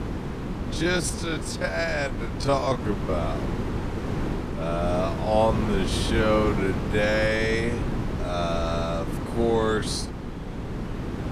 Just a tad to talk about uh, on the show today. Uh, of course,